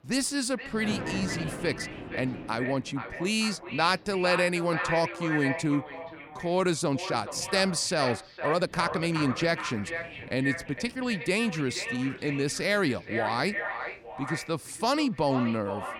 this is a pretty easy fix, and I want you please not to let anyone talk you into cortisone shots, stem cells, or other cockamamie injections. And it's particularly dangerous, Steve, in this area. Why? Because the funny bone nerve